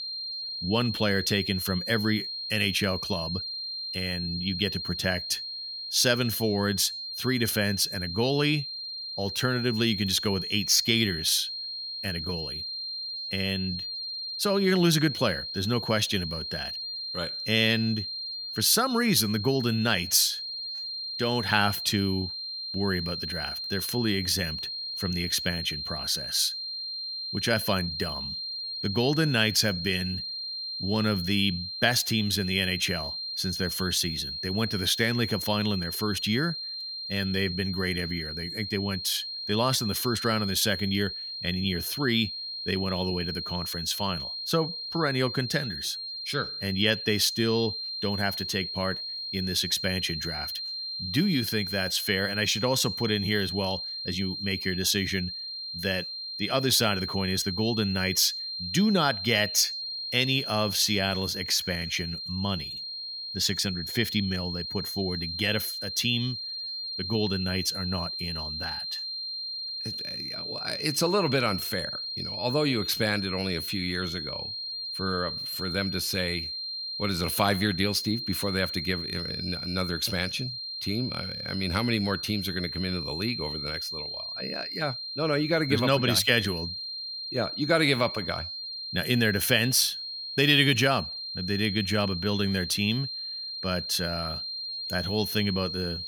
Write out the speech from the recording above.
one player taken from every nhl club and you get to protect seven forwards three defense and a goalie alternatively you can just go with eight skaters and a goalie and so you're going to lose a good player there's no question about that right and for some reason the golden knights don't have to worry about the draft. they're fully exempt from the expansion process, which I find dumb. The Golden Knights have been one of the best teams in the NHL since their first season. They went to the Stanley Cup final in their first year and they've been great every year they think they went they lost in the first round in their second year and in year three they went all the way to the conference final. So perennial contenders sure and yet they still don't have to take part in this expansion draft. Do you think that's fair? And I should also put in here as well as you make your decision that the other side of the coin is the Golden Knights do not get any of Seattle's expansion money, the six hundred fifty mil they put forward to get a, a team, the Golden Knights are not in on that. It, it's a little bit unfair, you know. Although you expanded only a few years ago, for for them to say what is it a five year deal, Steve? Before they have to give another expansion. Team, I mean, how many more teams are going to come into the league over the next little while? Yeah, yeah, no, no, you got to give up nobody a guy. scheduled. Yeah, you got to give up a guy. Now, in their defense, they did a good job. They did a good job of building their team, but uh, that whole thing about the